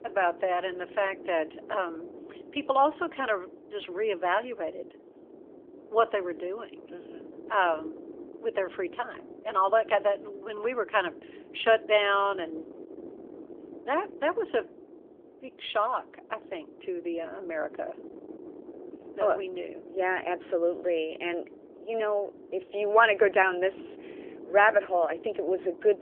about that, and the fact that um, people also kind of just reevaluated what they were doing mm-hmm. um, with their free time and all that kind. That when we were kind of shut down, and that that was a big shock, I think, to the uh, America that oh, we knew. Yeah, absolutely, and. You know, if you want to go down this rabbit hole, I think it was a good